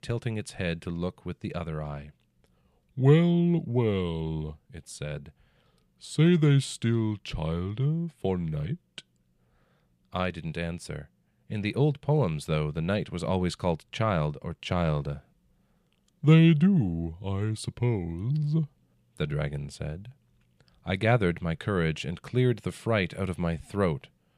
tilting its head to look with the other eye. well well it said say they still childer for night i didn't answer in the old poems though the night was always called child or childer. They do, I suppose, the dragon said. I gathered my courage and cleared the fright out of my throat.